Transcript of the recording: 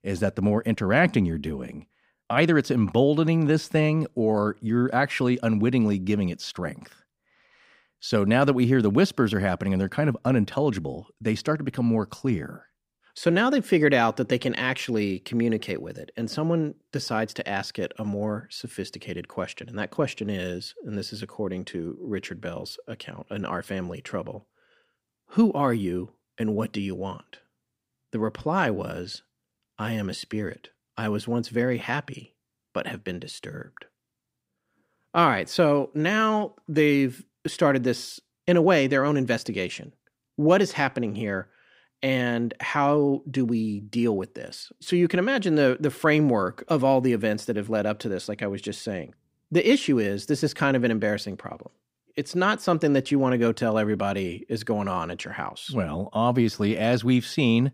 is that the more interacting you're doing, either it's emboldening this thing or you're actually unwittingly giving it strength. So now that we hear the whispers are happening and they're kind of unintelligible, they start to become more clear. So now they've figured out that they can actually communicate with it. And someone decides to ask it a more sophisticated question. And that question is and this is according to Richard Bell's account, in Our Family Trouble, who are you and what do you want? The reply was, I am a spirit. I was once very happy, but have been disturbed. All right. So now they've started this, in a way, their own investigation. What is happening here? And how do we deal with this? So, you can imagine the, the framework of all the events that have led up to this, like I was just saying. The issue is this is kind of an embarrassing problem. It's not something that you want to go tell everybody is going on at your house. Well, obviously, as we've seen,